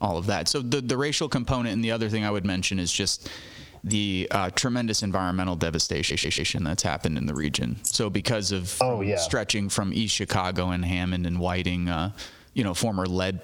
all of that. So the the racial component, and the other thing I would mention is just the uh, tremendous environmental devastation that's happened in the region. So because of oh, from yeah. stretching from East Chicago and Hammond and Whiting. Uh, you know, former lead